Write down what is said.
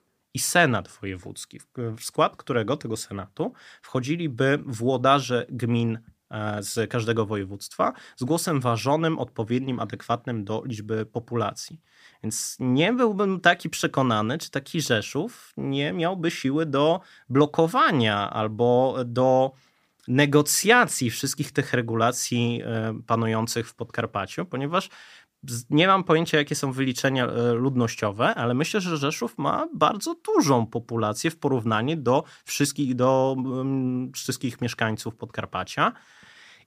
i senat wojewódzki, w skład którego tego senatu wchodziliby włodarze gmin z każdego województwa z głosem ważonym, odpowiednim, adekwatnym do liczby populacji. Więc nie byłbym taki przekonany, czy taki Rzeszów nie miałby siły do blokowania albo do negocjacji wszystkich tych regulacji panujących w Podkarpaciu, ponieważ nie mam pojęcia, jakie są wyliczenia ludnościowe, ale myślę, że Rzeszów ma bardzo dużą populację w porównaniu do wszystkich, do wszystkich mieszkańców Podkarpacia.